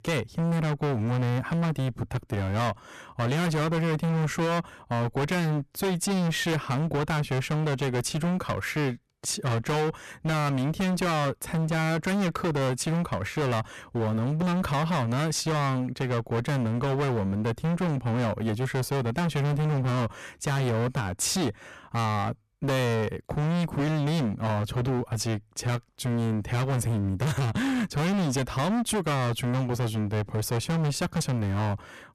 힘내라고 응원의 한마디 부탁드려요. 어,0291的这位听众说, 어,国战最近是韩国大学生的这个期中考试 呃，周，那明天就要参加专业课的期中考试了，我能不能考好呢？希望这个国振能够为我们的听众朋友，也就是所有的大学生听众朋友加油打气啊！对、네，공이귀림，哦、呃，求读아직재학중인대학원생입니다。저희는이제다음주가중간고사주인데벌써시험을시작하셨네요。어